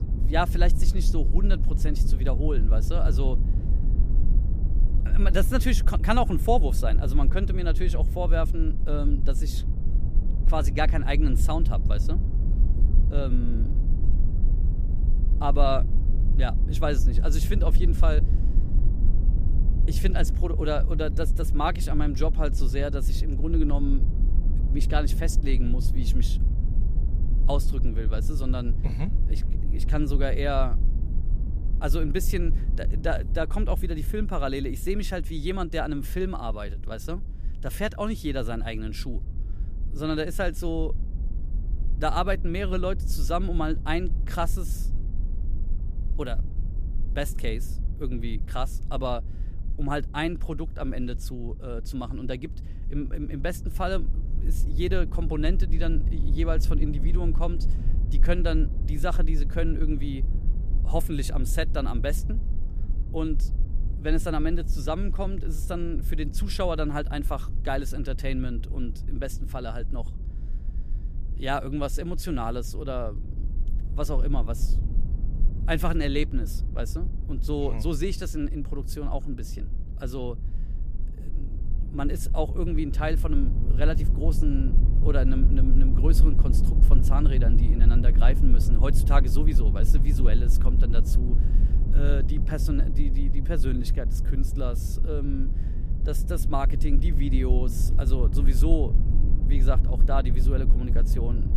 ja vielleicht sich nicht so hundertprozentig zu wiederholen weißt du also das kann natürlich kann auch ein Vorwurf sein also man könnte mir natürlich auch vorwerfen ähm, dass ich quasi gar keinen eigenen Sound habe weißt du ähm, aber ja ich weiß es nicht also ich finde auf jeden Fall ich finde als Pro- oder oder das das mag ich an meinem Job halt so sehr dass ich im Grunde genommen mich gar nicht festlegen muss wie ich mich Ausdrücken will, weißt du, sondern mhm. ich, ich kann sogar eher, also ein bisschen, da, da, da kommt auch wieder die Filmparallele. Ich sehe mich halt wie jemand, der an einem Film arbeitet, weißt du? Da fährt auch nicht jeder seinen eigenen Schuh, sondern da ist halt so, da arbeiten mehrere Leute zusammen, um mal halt ein krasses oder Best Case irgendwie krass, aber. Um halt ein Produkt am Ende zu, äh, zu machen. Und da gibt, im, im, im besten Falle ist jede Komponente, die dann j- jeweils von Individuen kommt, die können dann die Sache, die sie können, irgendwie hoffentlich am Set dann am besten. Und wenn es dann am Ende zusammenkommt, ist es dann für den Zuschauer dann halt einfach geiles Entertainment und im besten Falle halt noch ja irgendwas Emotionales oder was auch immer, was. Einfach ein Erlebnis, weißt du? Und so, ja. so sehe ich das in, in Produktion auch ein bisschen. Also man ist auch irgendwie ein Teil von einem relativ großen oder einem, einem, einem größeren Konstrukt von Zahnrädern, die ineinander greifen müssen. Heutzutage sowieso, weißt du, Visuelles kommt dann dazu. Äh, die, Person- die, die, die Persönlichkeit des Künstlers, ähm, das, das Marketing, die Videos, also sowieso, wie gesagt, auch da die visuelle Kommunikation